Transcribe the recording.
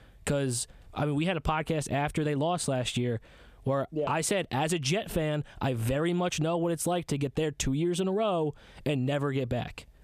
Because I mean, we had a podcast after they lost last year, where yeah. I said as a Jet fan, I very much know what it's like to get there two years in a row and never get back,